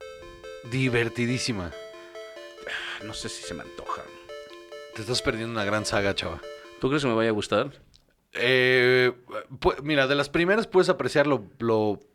divertidísima. No sé si se me antoja. Te estás perdiendo una gran saga, chava ¿Tú crees que me vaya a gustar? Eh, pues, mira, de las primeras puedes apreciar lo, lo